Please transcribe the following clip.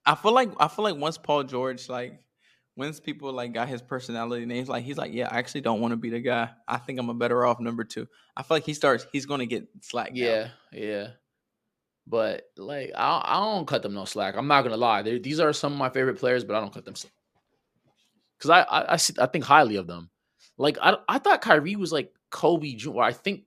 I feel like I feel like once Paul George, like once people like got his personality names, like he's like, yeah, I actually don't want to be the guy. I think I'm a better off number two. I feel like he starts, he's gonna get slack. Now. Yeah, yeah. But like, I, I don't cut them no slack. I'm not gonna lie. They're, these are some of my favorite players, but I don't cut them slack. Cause I I I think highly of them. Like, I, I thought Kyrie was like, Kobe Jr. Well, I think